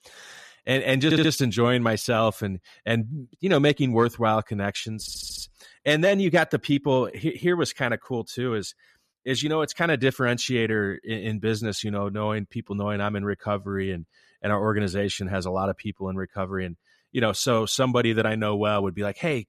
And, and just enjoying myself and, and, you know, making worthwhile connections. And then you got the people. Here, here was kind of cool, too, is, is you know, it's kind of differentiator in, in business, you know, knowing people, knowing I'm in recovery and, and our organization has a lot of people in recovery. And, you know, so somebody that I know well would be like, hey,